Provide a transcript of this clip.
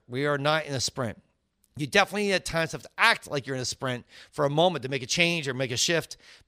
We are not in a sprint you definitely need at times have to act like you're in a sprint for a moment to make a change or make a shift